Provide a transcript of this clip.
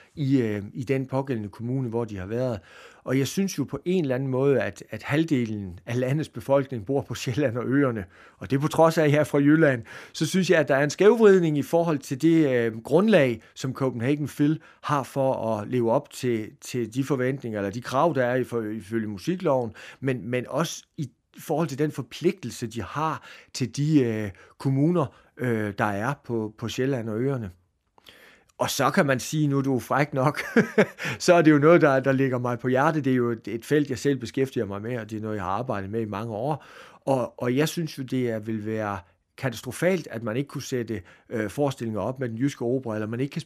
i øh, i den pågældende kommune hvor de har været. Og jeg synes jo på en eller anden måde at at halvdelen af landets befolkning bor på Sjælland og øerne. Og det på trods af at jeg er fra Jylland, så synes jeg at der er en skævvridning i forhold til det øh, grundlag som Copenhagen Phil har for at leve op til, til de forventninger eller de krav der er i ifølge musikloven, men, men også i forhold til den forpligtelse de har til de øh, kommuner øh, der er på på Sjælland og øerne. Og så kan man sige nu du er fræk nok, så er det jo noget der, der ligger mig på hjertet. Det er jo et, et felt jeg selv beskæftiger mig med, og det er noget jeg har arbejdet med i mange år. Og, og jeg synes jo det er, vil være katastrofalt, at man ikke kunne sætte øh, forestillinger op med den jyske opera, eller man ikke kan